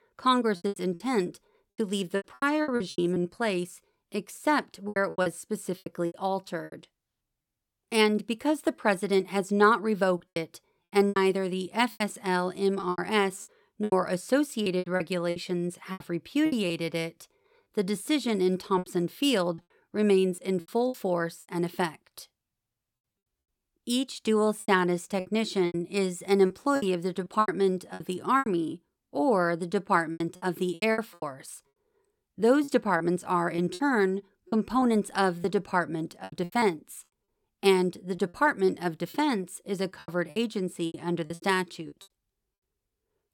Congress's intent to leave the prior regime in place except where it was specifically altered. And because the president has not revoked it and neither the FSLMRS nor associated regulations have repudiated it, the decision in Thompson Field remains in full force and effect. Each dual status technician is an employee of the Department of the Army or the Department of the Air Force. Those departments are, in turn, components of the Department of Defense, and the Department of Defense is a covered agency under the statute.